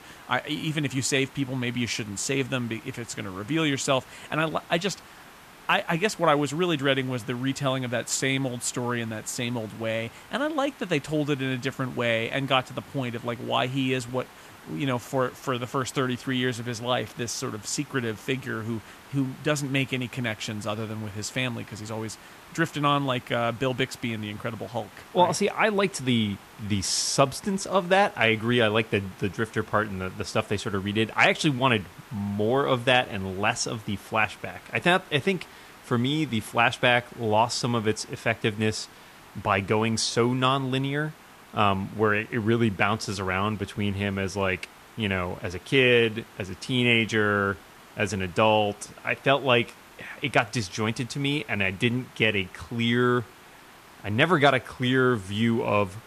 I, even if you save people, maybe you shouldn't save them if it's going to reveal yourself. And I I just i guess what i was really dreading was the retelling of that same old story in that same old way and i like that they told it in a different way and got to the point of like why he is what you know for for the first 33 years of his life this sort of secretive figure who who doesn't make any connections other than with his family because he's always drifting on like uh bill bixby in the incredible hulk well right? see i liked the the substance of that. I agree. I like the the drifter part and the, the stuff they sort of redid. I actually wanted more of that and less of the flashback. I thought I think for me the flashback lost some of its effectiveness by going so nonlinear, um, where it, it really bounces around between him as like, you know, as a kid, as a teenager, as an adult. I felt like it got disjointed to me and I didn't get a clear, I never got a clear view of